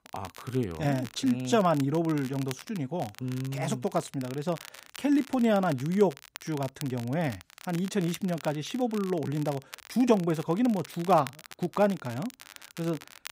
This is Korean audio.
아 그래요? 네, 7.1억 음. 을 정도 수준이고 음. 계속 똑같습니다. 그래서 캘리포니아나 뉴욕주 같은 경우에. 한 2020년까지 15불로 올린다고 주 정부에서 거기는 뭐 주가 국가니까요. 그래서